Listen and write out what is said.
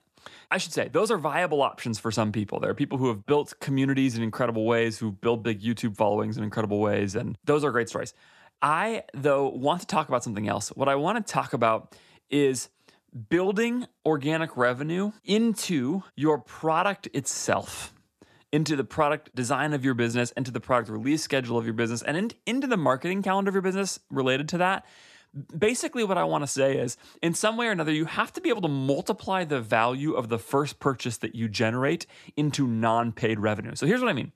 I should say, those are viable options for some people. There are people who have built communities in incredible ways, who build big YouTube followings in incredible ways, and those are great stories. I, though, want to talk about something else. What I want to talk about is building organic revenue into your product itself, into the product design of your business, into the product release schedule of your business, and in, into the marketing calendar of your business related to that. Basically, what I want to say is in some way or another, you have to be able to multiply the value of the first purchase that you generate into non paid revenue. So here's what I mean